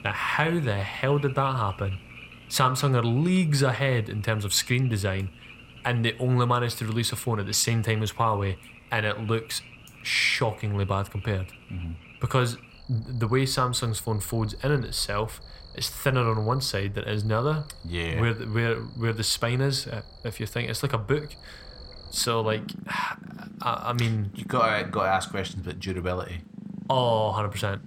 Now, how the hell did that happen? Samsung are leagues ahead in terms of screen design and they only managed to release a phone at the same time as Huawei, and it looks shockingly bad compared. Mm-hmm. Because the way Samsung's phone folds in on itself, it's thinner on one side than it is on yeah. the other. Yeah. Where the spine is, if you think. It's like a book. So, like, I, I mean... You've got to ask questions about durability. Oh, 100%.